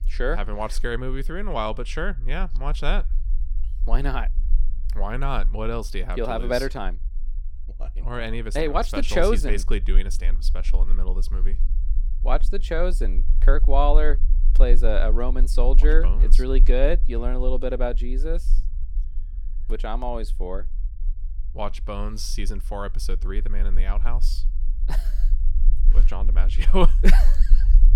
Sure. I haven't watched Scary Movie 3 in a while, but sure. Yeah. Watch that. Why not? Why not? What else do you have You'll to do? You'll have lose? a better time. Why or any of us. Hey, watch specials. The Chosen. He's basically doing a stand up special in the middle of this movie. Watch The Chosen. Kirk Waller plays a, a Roman soldier. It's really good. You learn a little bit about Jesus, which I'm always for. Watch Bones season four, episode three The Man in the Outhouse with John DiMaggio.